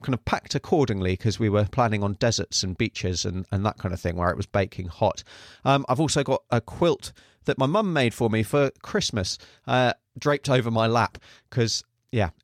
kind of packed accordingly because we were planning on deserts and beaches and and that kind of thing where it was baking hot. Um, I've also got a quilt that my mum made for me for Christmas uh, draped over my lap because. Yeah,